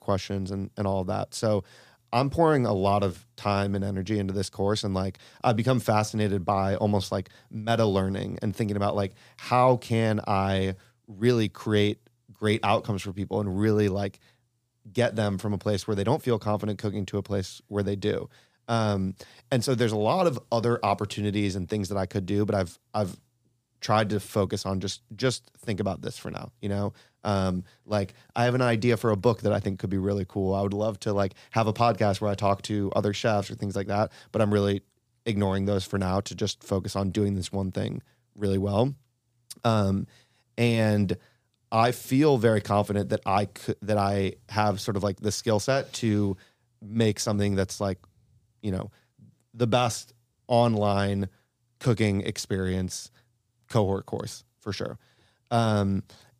questions and and all of that. So. I'm pouring a lot of time and energy into this course, and like I've become fascinated by almost like meta learning and thinking about like how can I really create great outcomes for people and really like get them from a place where they don't feel confident cooking to a place where they do? Um, and so there's a lot of other opportunities and things that I could do, but i've I've tried to focus on just just think about this for now, you know. Um, like i have an idea for a book that i think could be really cool i would love to like have a podcast where i talk to other chefs or things like that but i'm really ignoring those for now to just focus on doing this one thing really well um, and i feel very confident that i could that i have sort of like the skill set to make something that's like you know the best online cooking experience cohort course for sure um,